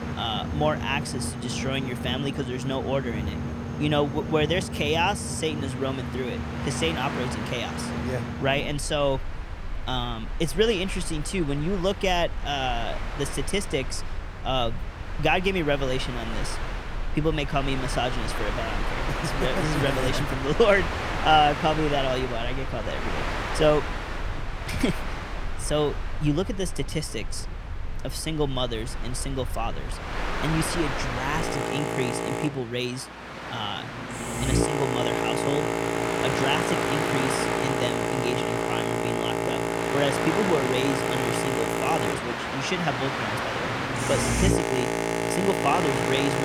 uh more access to destroying your family because there's no order in it you know wh- where there's chaos satan is roaming through it cuz satan operates in chaos yeah right and so um it's really interesting too when you look at uh the statistics of God gave me revelation on this. People may call me a misogynist for it, but I don't care. this is re- a revelation from the Lord. Uh, call me that all you want. I get called that every day. So so you look at the statistics of single mothers and single fathers and you see a drastic increase in people raised uh, in a single mother household, a drastic increase in them engaging in crime or being locked up. whereas people who are raised under single fathers, which you should have both parents, by the way, but statistically, Single fathers raise